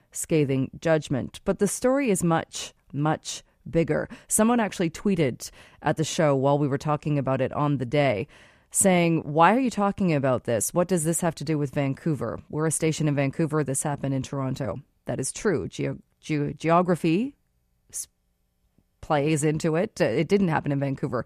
scathing judgment. but the story is much, much, Bigger. Someone actually tweeted at the show while we were talking about it on the day saying, Why are you talking about this? What does this have to do with Vancouver? We're a station in Vancouver. This happened in Toronto. That is true. Ge- ge- geography. Plays into it. It didn't happen in Vancouver,